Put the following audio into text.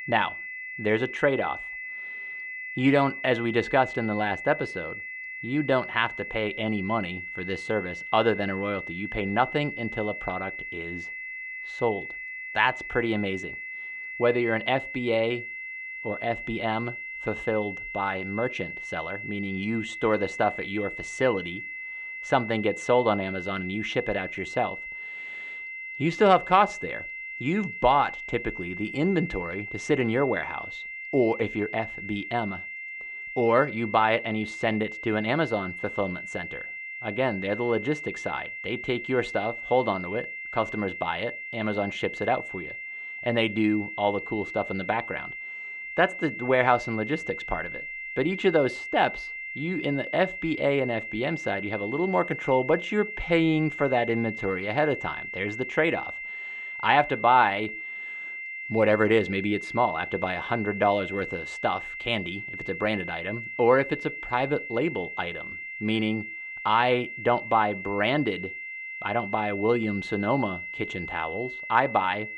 Now, there's a trade off. You don't, as we discussed in the last episode, you don't have to pay any money for this service other than a royalty. You pay nothing until a product is sold. That's pretty amazing. Whether you're an FBA or FBM fulfilled by merchant seller, meaning you store the stuff at your facility, something gets sold on Amazon and you ship it out yourself, you still have costs there. You've bought typically the inventory to sit in your warehouse, or if you're FBM or you buy it and you send it to an Amazon fulfillment center. Again, they're the logistics side. They take your stuff, hold onto it, customers buy it, Amazon ships it out for you, and they do all the cool stuff in the background. That's the warehouse and logistics part of it. But each of those steps, you in the FBA and FBM side, you have a little more control, but you're paying for that inventory ahead of time. There's the trade-off. I have to buy Whatever it is, maybe it's small. I have to buy hundred dollars worth of stuff, candy, if it's a branded item, or if it's a private label item, meaning I don't buy branded I don't buy William Sonoma kitchen towels, I buy